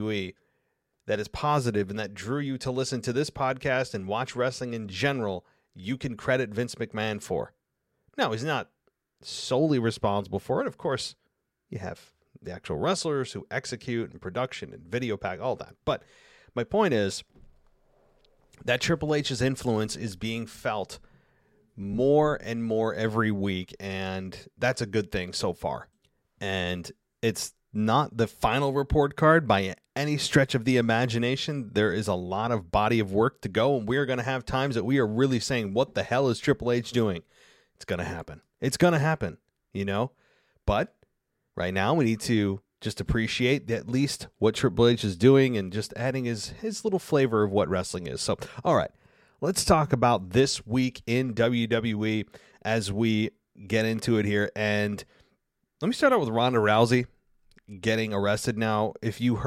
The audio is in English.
that is positive and that drew you to listen to this podcast and watch wrestling in general, you can credit Vince McMahon for. No, he's not solely responsible for it. Of course, you have the actual wrestlers who execute and production and video pack, all that. But my point is that Triple H's influence is being felt more and more every week. And that's a good thing so far. And it's not the final report card by any stretch of the imagination. There is a lot of body of work to go. And we are going to have times that we are really saying, what the hell is Triple H doing? It's gonna happen. It's gonna happen. You know, but right now we need to just appreciate at least what Triple H is doing and just adding his his little flavor of what wrestling is. So, all right, let's talk about this week in WWE as we get into it here. And let me start out with Ronda Rousey getting arrested. Now, if you